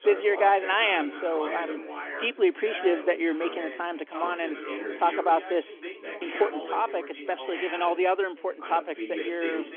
busier guy than I am, so I'm deeply appreciative that you're making the time to come on and talk about this important topic, especially given all the other important topics that you're